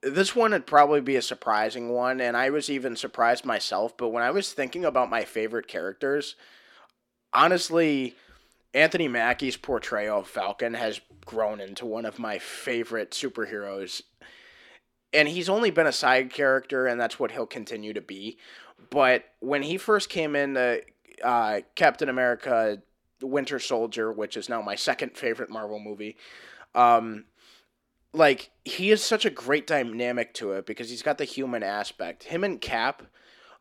this one would probably be a surprising one, and I was even surprised myself. But when I was thinking about my favorite characters, honestly, Anthony Mackie's portrayal of Falcon has grown into one of my favorite superheroes. And he's only been a side character, and that's what he'll continue to be. But when he first came in, the uh, Captain America Winter Soldier, which is now my second favorite Marvel movie. um like, he is such a great dynamic to it because he's got the human aspect. Him and Cap